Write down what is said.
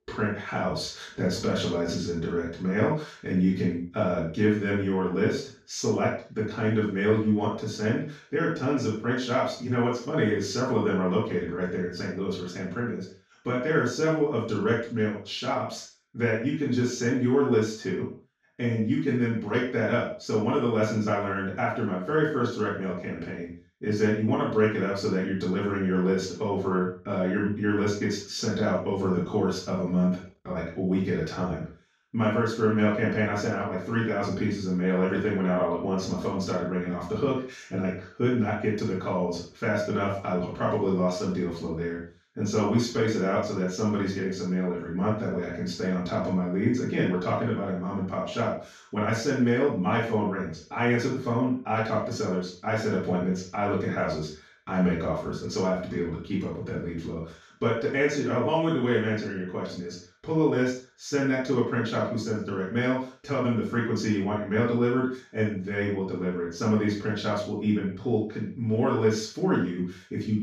print house that specializes in direct mail, and you can uh, give them your list. Select the kind of mail you want to send. There are tons of print shops. You know what's funny is several of them are located right there in St. Louis, where Sam Prim is. But there are several of direct mail shops that you can just send your list to, and you can then break that up. So one of the lessons I learned after my very first direct mail campaign. Is that you want to break it up so that you're delivering your list over uh, your your list gets sent out over the course of a month, like a week at a time. My verse for a mail campaign, I sent out like three thousand pieces of mail. Everything went out all at once. My phone started ringing off the hook, and I could not get to the calls fast enough. I probably lost some deal flow there and so we space it out so that somebody's getting some mail every month that way i can stay on top of my leads again we're talking about a mom and pop shop when i send mail my phone rings i answer the phone i talk to sellers i set appointments i look at houses i make offers and so i have to be able to keep up with that lead flow but to answer along with the way of answering your question is pull a list send that to a print shop who sends direct mail tell them the frequency you want your mail delivered and they will deliver it some of these print shops will even pull con- more lists for you if you